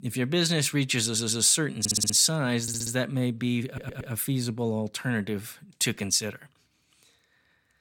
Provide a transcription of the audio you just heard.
if your business reaches a certain size, that may be a feasible alternative to consider.